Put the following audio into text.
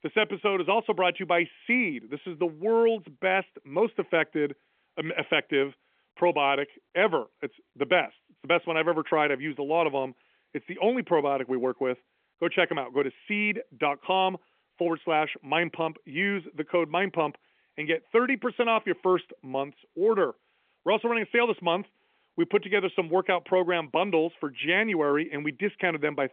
This episode is also brought to you by Seed. This is the world's best, most affected, um, effective probiotic ever. It's the best. It's the best one I've ever tried. I've used a lot of them. It's the only probiotic we work with. Go check them out. Go to seed.com forward slash mindpump. Use the code mindpump and get 30% off your first month's order. We're also running a sale this month. We put together some workout program bundles for January and we discounted them by